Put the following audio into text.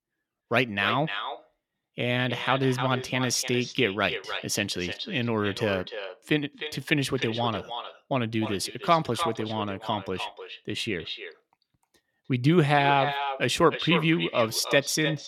Right now, and how does Montana State get right, essentially, in order to fin- to finish what they want to want to do this, accomplish what they want to accomplish this year? We do have a short preview of Stetson.